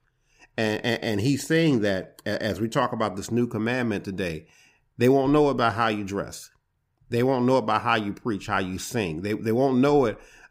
And and, and he's saying that as we talk about this new commandment today, they won't know about how you dress, they won't know about how you preach, how you sing, they, they won't know it.